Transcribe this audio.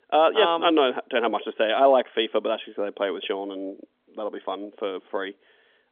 Uh, yeah, um, I don't, know, don't have much to say. I like FIFA, but actually I play it with Sean, and that'll be fun for free.